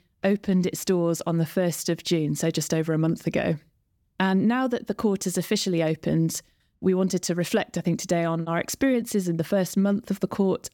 opened its doors on the first of June, so just over a month ago. And now that the court has officially opened, we wanted to reflect, I think, today on our experiences in the first month of the court